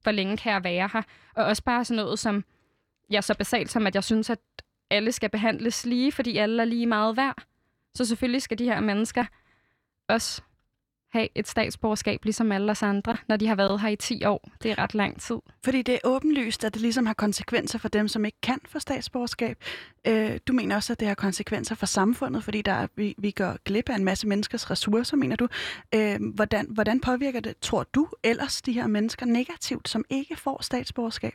for længe kan jeg være her? Og også bare sådan noget, som jeg ja, så basalt som, at jeg synes, at alle skal behandles lige, fordi alle er lige meget værd. Så selvfølgelig skal de her mennesker også have et statsborgerskab, ligesom alle os andre, når de har været her i 10 år. Det er ret lang tid. Fordi det er åbenlyst, at det ligesom har konsekvenser for dem, som ikke kan få statsborgerskab. Øh, du mener også, at det har konsekvenser for samfundet, fordi der er, vi, vi gør glip af en masse menneskers ressourcer, mener du. Øh, hvordan, hvordan påvirker det, tror du, ellers de her mennesker negativt, som ikke får